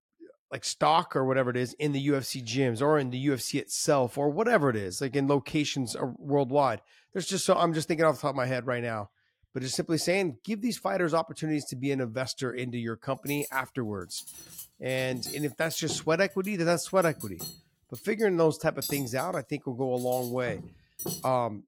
like stock or whatever it is in the ufc gyms or in the ufc itself or whatever it is like in locations worldwide there's just so i'm just thinking off the top of my head right now but just simply saying give these fighters opportunities to be an investor into your company afterwards and and if that's just sweat equity then that's sweat equity but figuring those type of things out i think will go a long way um,